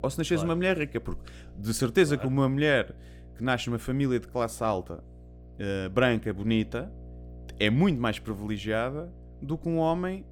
ou se nasces claro. uma mulher rica. Porque de certeza claro. que uma mulher que nasce numa família de classe alta, eh, branca, bonita, é muito mais privilegiada do que um homem